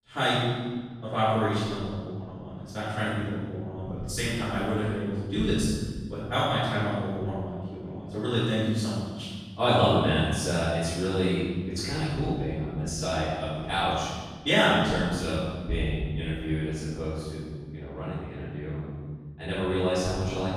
type of of operation than local one one It's not trying to be local one one but at the same time I wouldn't have been able to do this without my time on local one one and q 101 So really thank you so much. Oh, I love it, man. It's uh it's really it's kind of cool being on this side of the couch. Yeah. in terms of being interviewed as opposed to, you know, running the interview and I never realized how much I like